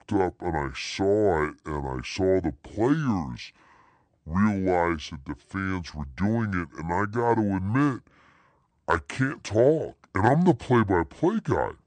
up and I saw it, and I saw the players realize that the fans were doing it. And I got to admit, I can't talk, and I'm the play by play guy.